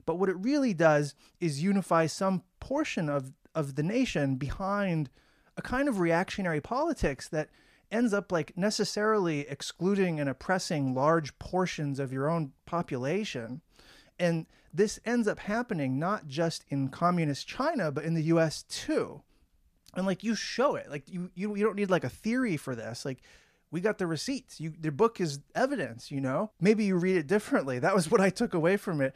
but what it really does is unify some portion of of the nation behind a kind of reactionary politics that ends up like necessarily excluding and oppressing large portions of your own population. And this ends up happening not just in communist China, but in the US too. And like you show it. Like you you, you don't need like a theory for this. Like we got the receipts. You the book is evidence, you know? Maybe you read it differently. That was what I took away from it.